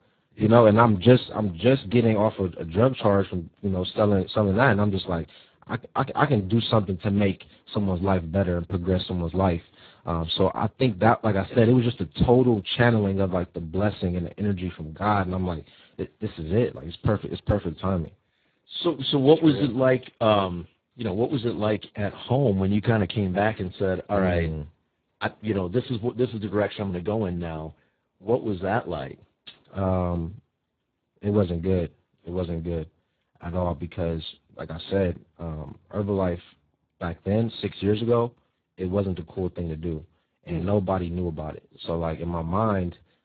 you yeah. know and I'm just I'm just getting off of a drug charge from you know selling selling that and I'm just like I, I, I can do something to make someone's life better and progress someone's life um, so I think that like I said it was just a total channeling of like the blessing and the energy from God and I'm like it, this is it like it's perfect it's perfect timing so so, what That's was real. it like um, you know, what was it like at home when you kind of came back and said, "All right mm. I you know this is what this is the direction I'm gonna go in now. What was that like um, it wasn't good, it wasn't good at all because, like I said, um herbalife back then, six years ago, it wasn't a cool thing to do, and mm. nobody knew about it, so like in my mind,